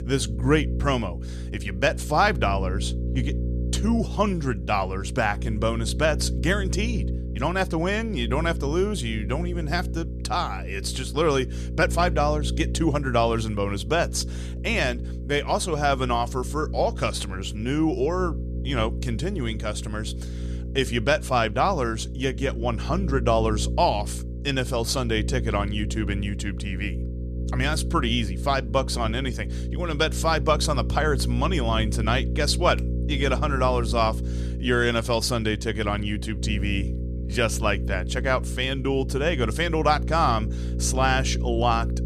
this great promo if you bet $5 you get $200 back in bonus bets guaranteed. You don't have to win, you don't have to lose, you don't even have to tie. It's just literally bet $5, get $200 in bonus bets. And they also have an offer for all customers, new or, you know, continuing customers. If you bet $5, you get $100 off NFL Sunday Ticket on YouTube and YouTube TV. I mean, that's pretty easy. 5 bucks on anything. You want to bet 5 bucks on the Pirates money line tonight? Guess what? you get $100 off your nfl sunday ticket on youtube tv just like that check out fanduel today go to fanduel.com slash locked